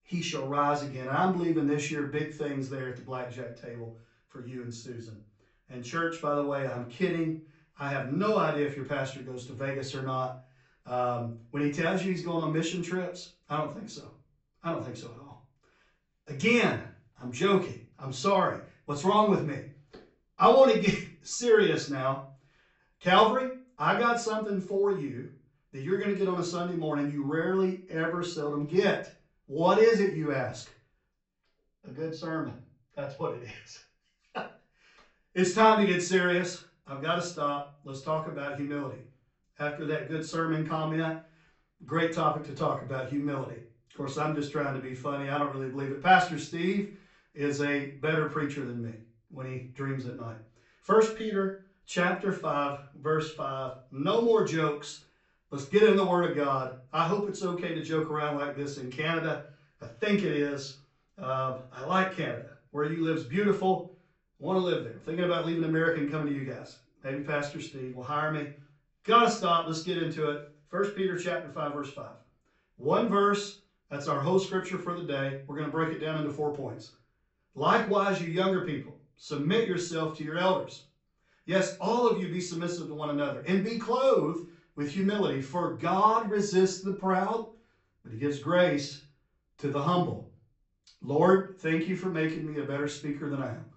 he shall rise again. I'm believing this year, big things there at the blackjack table for you and Susan. And, church, by the way, I'm kidding. I have no idea if your pastor goes to Vegas or not. Um, when he tells you he's going on mission trips, I don't think so. I don't think so at all. Again, I'm joking. I'm sorry. What's wrong with me? I want to get serious now. Calvary, I got something for you that you're going to get on a Sunday morning. You rarely, ever, seldom get. What is it, you ask? A good sermon. That's what it is. it's time to get serious. I've got to stop. Let's talk about humility. after that good sermon comment, great topic to talk about humility. Of course, I'm just trying to be funny. I don't really believe it. Pastor Steve is a better preacher than me when he dreams at night. 1 Peter chapter five, verse five. No more jokes. Let's get in the word of God. I hope it's okay to joke around like this in Canada. I think it is. Uh, I like Canada. Where you lives beautiful, I want to live there. I'm thinking about leaving America and coming to you guys. Maybe Pastor Steve will hire me. Gotta stop. Let's get into it. 1 Peter chapter 5, verse 5. One verse, that's our whole scripture for the day. We're going to break it down into four points. Likewise, you younger people, submit yourself to your elders. Yes, all of you be submissive to one another and be clothed with humility, for God resists the proud, but he gives grace to the humble. Lord, thank you for making me a better speaker than I am.